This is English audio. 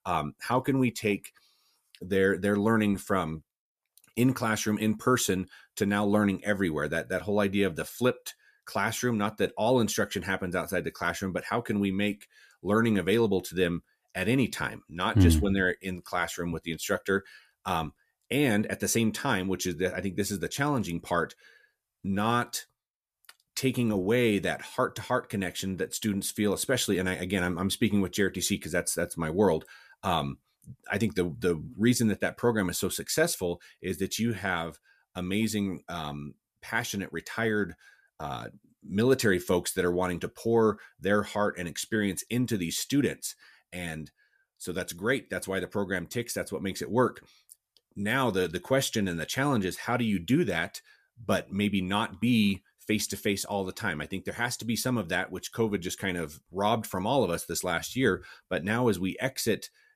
um, how can we take their their learning from in classroom in person to now learning everywhere? That that whole idea of the flipped classroom, not that all instruction happens outside the classroom, but how can we make learning available to them at any time, not mm-hmm. just when they're in the classroom with the instructor? Um and at the same time, which is, the, I think this is the challenging part, not taking away that heart-to-heart connection that students feel. Especially, and I, again, I'm, I'm speaking with JRTC because that's that's my world. Um, I think the, the reason that that program is so successful is that you have amazing, um, passionate retired uh, military folks that are wanting to pour their heart and experience into these students, and so that's great. That's why the program ticks. That's what makes it work. Now the the question and the challenge is how do you do that, but maybe not be face to face all the time? I think there has to be some of that, which COVID just kind of robbed from all of us this last year. But now as we exit